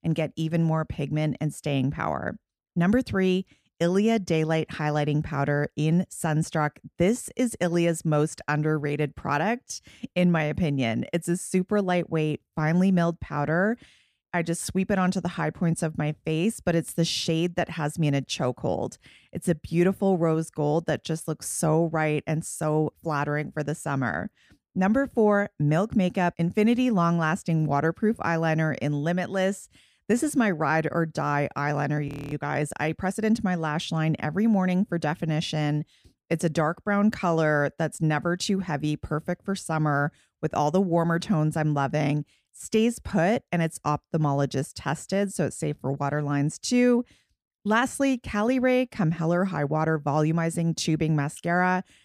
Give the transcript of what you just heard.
and get even more pigment and staying power number three Ilya Daylight Highlighting Powder in Sunstruck. This is Ilya's most underrated product, in my opinion. It's a super lightweight, finely milled powder. I just sweep it onto the high points of my face, but it's the shade that has me in a chokehold. It's a beautiful rose gold that just looks so right and so flattering for the summer. Number four, Milk Makeup Infinity Long Lasting Waterproof Eyeliner in Limitless. This is my ride or die eyeliner, you guys. I press it into my lash line every morning for definition. It's a dark brown color that's never too heavy. Perfect for summer with all the warmer tones. I'm loving. Stays put and it's ophthalmologist tested, so it's safe for water lines too. Lastly, Cali Ray Heller High Water Volumizing Tubing Mascara.